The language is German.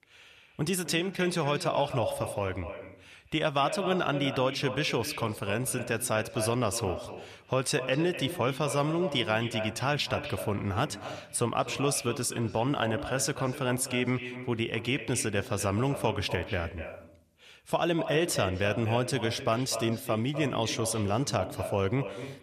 Und diese Themen könnt ihr heute auch noch verfolgen. Die Erwartungen an die Deutsche Bischofskonferenz sind derzeit besonders hoch. Heute endet die Vollversammlung, die rein digital stattgefunden hat. Zum Abschluss wird es in Bonn eine Pressekonferenz geben, wo die Ergebnisse der Versammlung vorgestellt werden. Vor allem Eltern werden heute gespannt den Familienausschuss im Landtag verfolgen,